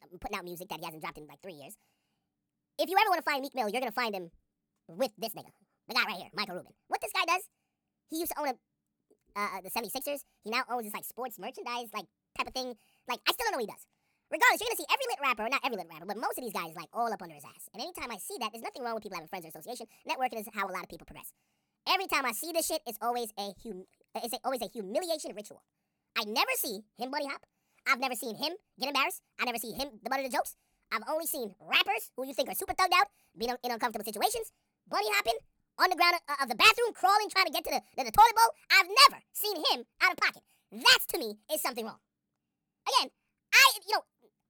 putting out music that he hasn't dropped in like three years. If you ever want to find Meek Mill, you're going to find him with this nigga, the guy right here, Michael Rubin. What this guy does, he used to own a, uh, uh, the 76ers, he now owns this like sports merchandise, like. Type of thing, like I still don't know what he does. Regardless, you're gonna see every lit rapper, or not every lit rapper, but most of these guys like all up under his ass. And anytime I see that, there's nothing wrong with people having friends or association. Networking is how a lot of people progress. Every time I see this shit, it's always a hum. It's a, always a humiliation ritual. I never see him bunny hop. I've never seen him get embarrassed. I never see him the butt of the jokes. I've only seen rappers who you think are super thugged out being in uncomfortable situations, bunny hopping on the ground of the bathroom, crawling, trying to get to the, the, the toilet bowl. I've never seen him out of pocket. That's to me is something wrong. Again, I, you know,